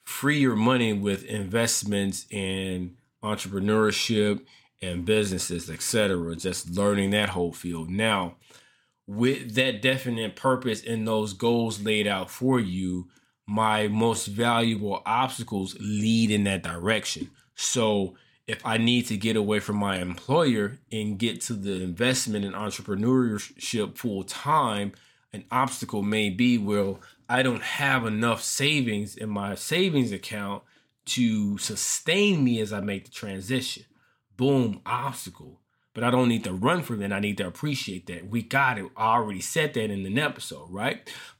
free your money with investments in entrepreneurship and businesses etc just learning that whole field now with that definite purpose and those goals laid out for you my most valuable obstacles lead in that direction so if i need to get away from my employer and get to the investment in entrepreneurship full time an obstacle may be will I don't have enough savings in my savings account to sustain me as I make the transition. Boom, obstacle. But I don't need to run from it. I need to appreciate that. We got it. I already said that in an episode, right?